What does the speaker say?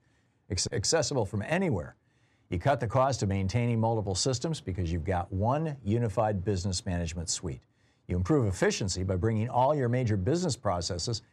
accessible from anywhere. You cut the cost of maintaining multiple systems because you've got one unified business management suite. You improve efficiency by bringing all your major business processes